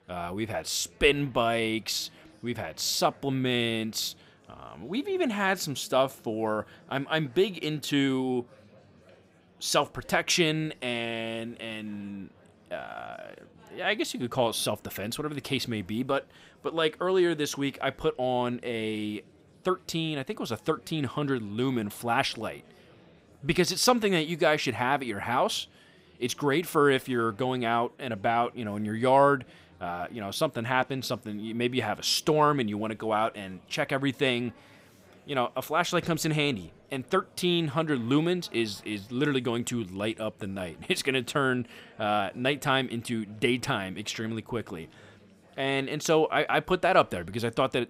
we've had spin bikes, we've had supplements. Um, we've even had some stuff for. I'm I'm big into self protection and and uh, I guess you could call it self defense, whatever the case may be. But but like earlier this week, I put on a 13. I think it was a 1300 lumen flashlight because it's something that you guys should have at your house. It's great for if you're going out and about, you know, in your yard. You know something happens. Something maybe you have a storm and you want to go out and check everything. You know a flashlight comes in handy, and 1,300 lumens is is literally going to light up the night. It's going to turn uh, nighttime into daytime extremely quickly. And and so I, I put that up there because I thought that